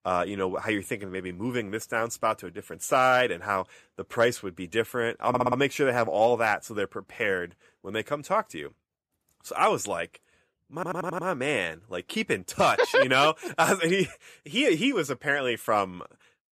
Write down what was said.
uh, you know, how you're thinking of maybe moving this downspout to a different side and how the price would be different. I'll make sure they have all that. So they're prepared when they come talk to you. So I was like, my man, like keep in touch, you know, uh, he, he, he was apparently from,